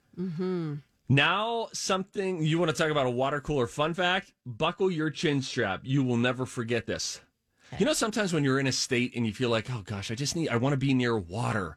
now, something you want to talk about a water cooler fun fact? Buckle your chin strap. You will never forget this. Okay. You know, sometimes when you're in a state and you feel like, oh gosh, I just need, I want to be near water.